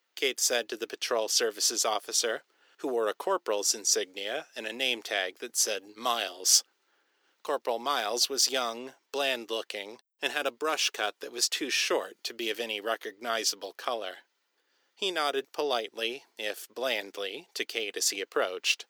Kate said to the patrol services officer. Who wore a corporal's insignia and a name tag that said Miles. Corporal Miles was young, bland looking, and had a brush cut that was too short to be of any recognizable color. He nodded politely, if blandly, to Kate as he approached,